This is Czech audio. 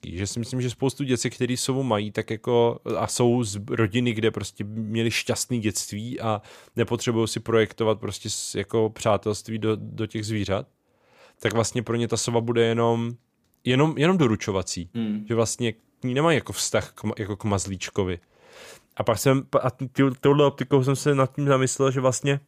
že si myslím, že spoustu dětí, které jsou mají, tak jako a jsou z rodiny, kde prostě měli šťastné dětství a nepotřebují si projektovat prostě jako přátelství do, do těch zvířat, tak vlastně pro ně ta sova bude jenom, jenom, jenom doručovací, mm. že vlastně k ní nemají jako vztah k, jako k mazlíčkovi. A pak jsem, a touhle optikou jsem se nad tím zamyslel, že vlastně